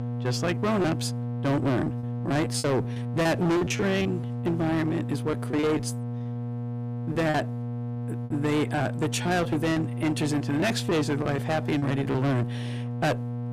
just like grown-ups don't learn right so that nurturing environment is what creates that they, uh, the child who then enters into the next phase of life happy and ready to learn uh,